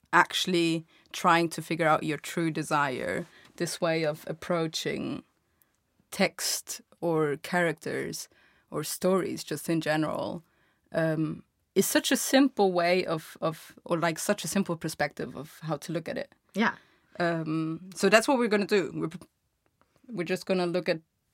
actually trying to figure out your true desire this way of approaching text or characters or stories just in general um, is such a simple way of of or like such a simple perspective of how to look at it yeah um, so that's what we're gonna do we're, we're just gonna look at